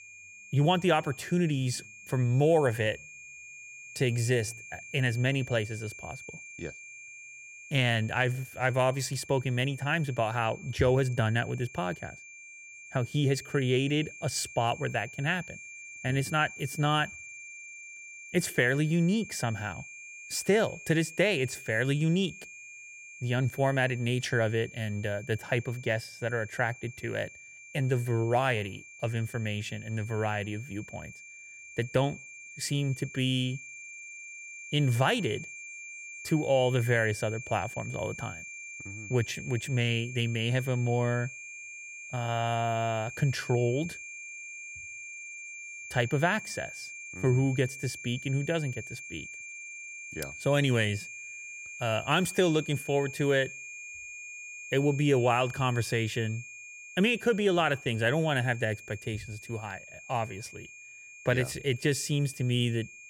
You want the opportunities for more of it to exist in as many places as possible. Yes. And I've, I've obviously spoken many times about how Joe has done that with his podcast, how he has created a spot where that can happen. And it's not, it's not. It's fairly unique somehow. Still, to this day, it's fairly unique—the unformatted nature of it, and uh, the type of guests that are attracted to it, and the variety of information and the variety of viewpoints that don't seem to be invited to all the various other platforms all the time, mm-hmm. which which may they may have a more uh, controlled type of access for who gets to speak and who doesn't get to speak yeah so anyways uh, i'm still looking forward to it it will be a wild conversation i mean it could be a lot of things i don't want to have the expectations too high obviously but yeah. it's, it just seems to me that